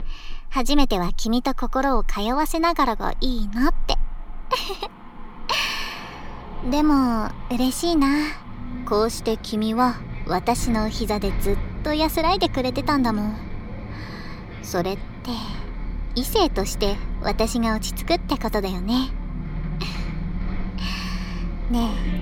初めては君と心を通わせながらがいいなって でも嬉しいなこうして君は私の膝でずっと安らいでくれてたんだもんそれって。異性として私が落ち着くってことだよね, ねえ